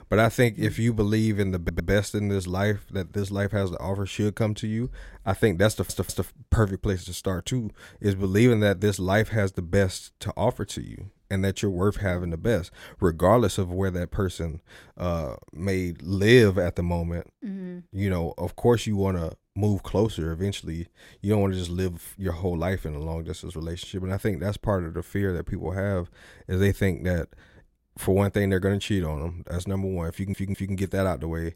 but i think if you believe in the best in this life that this life has to offer should come to you i think that's the perfect place to start too is believing that this life has the best to offer to you and that you're worth having the best regardless of where that person uh, may live at the moment mm-hmm. you know of course you want to move closer eventually you don't want to just live your whole life in a long distance relationship and i think that's part of the fear that people have is they think that for one thing they're going to cheat on them that's number one if you can get that out of the way